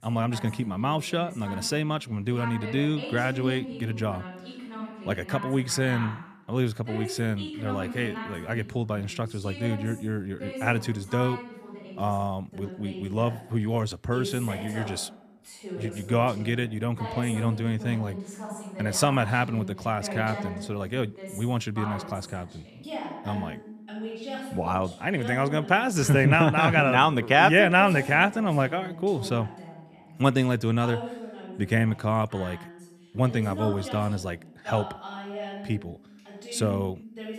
I'm like, I'm just going to keep my mouth shut. I'm not going to say much. I'm going to do what I need to do, graduate, get a job. Like a couple weeks in, I believe it was a couple weeks in, they're like, hey, like I get pulled by instructors, like, dude, your your, your attitude is dope. Um, we, we we love who you are as a person. Like you're, you're just you you go out and get it. You don't complain. You don't do anything. Like. And then something had happened with the class captain. So they're like, yo, we want you to be the next class captain. And I'm like, wild. I didn't even think I was going to pass this thing. Now, now, I gotta, now I'm the captain. Yeah, now I'm the captain. I'm like, all right, cool. So one thing led to another. Became a cop. But like, one thing I've always done is like, help people. So